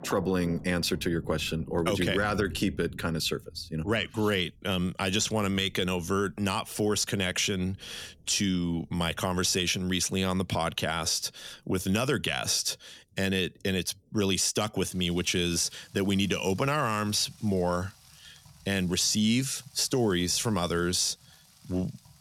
troubling answer to your question, or would okay. you rather keep it kind of surface? You know, right, great. Um, I just want to make an overt, not forced connection to my conversation recently on the podcast with another guest, and it and it's really stuck with me, which is that we need to open our arms more and receive stories from others w-